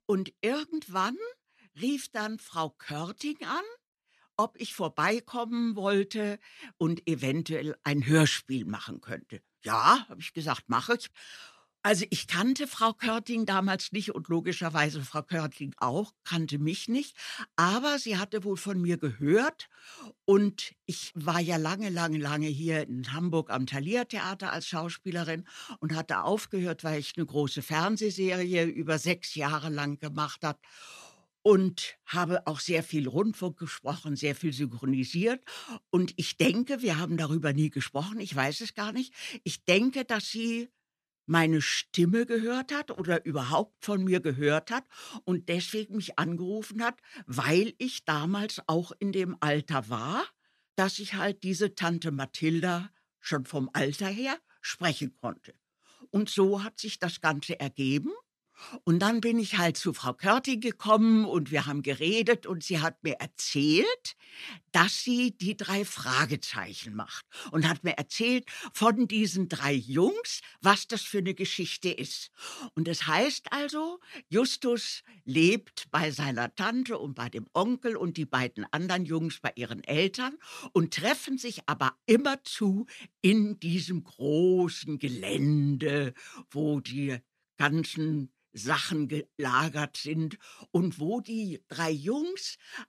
und irgendwann rief dann Frau Körting an, ob ich vorbeikommen wollte und eventuell ein Hörspiel machen könnte. Ja, habe ich gesagt, mache es. Also, ich kannte Frau Körting damals nicht und logischerweise Frau Körting auch kannte mich nicht. Aber sie hatte wohl von mir gehört. Und ich war ja lange, lange, lange hier in Hamburg am Thalia Theater als Schauspielerin und hatte aufgehört, weil ich eine große Fernsehserie über sechs Jahre lang gemacht habe und habe auch sehr viel Rundfunk gesprochen, sehr viel synchronisiert. Und ich denke, wir haben darüber nie gesprochen. Ich weiß es gar nicht. Ich denke, dass sie meine Stimme gehört hat oder überhaupt von mir gehört hat und deswegen mich angerufen hat, weil ich damals auch in dem Alter war, dass ich halt diese Tante Mathilda schon vom Alter her sprechen konnte. Und so hat sich das Ganze ergeben. Und dann bin ich halt zu Frau Curti gekommen und wir haben geredet und sie hat mir erzählt, dass sie die drei Fragezeichen macht und hat mir erzählt von diesen drei Jungs, was das für eine Geschichte ist. Und das heißt also Justus lebt bei seiner Tante und bei dem Onkel und die beiden anderen Jungs bei ihren Eltern und treffen sich aber immer zu in diesem großen Gelände, wo die ganzen, Sachen gelagert sind und wo die drei Jungs